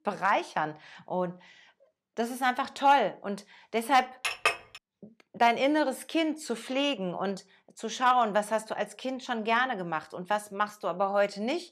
bereichern und das ist einfach toll. Und deshalb dein inneres Kind zu pflegen und zu schauen, was hast du als Kind schon gerne gemacht und was machst du aber heute nicht?